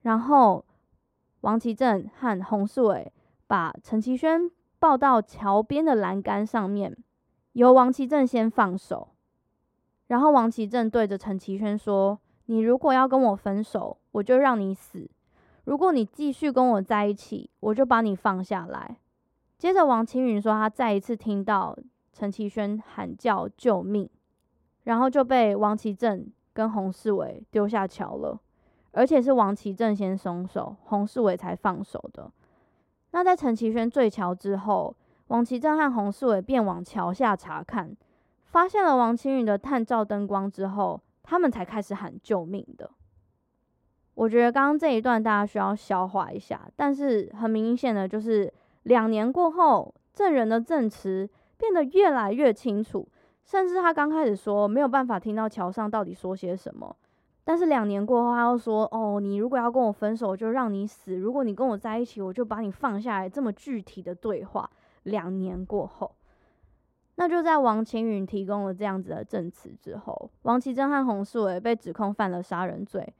然后王其正和洪世伟把陈其轩。抱到桥边的栏杆上面，由王奇正先放手，然后王奇正对着陈其轩说：“你如果要跟我分手，我就让你死；如果你继续跟我在一起，我就把你放下来。”接着王青云说：“他再一次听到陈其轩喊叫救命，然后就被王奇正跟洪世伟丢下桥了，而且是王奇正先松手，洪世伟才放手的。”那在陈其轩坠桥之后，王琦正和洪世伟便往桥下查看，发现了王清云的探照灯光之后，他们才开始喊救命的。我觉得刚刚这一段大家需要消化一下，但是很明显的就是，两年过后证人的证词变得越来越清楚，甚至他刚开始说没有办法听到桥上到底说些什么。但是两年过后，他又说：“哦，你如果要跟我分手，我就让你死；如果你跟我在一起，我就把你放下来。”这么具体的对话，两年过后，那就在王庆云提供了这样子的证词之后，王其正和洪世伟被指控犯了杀人罪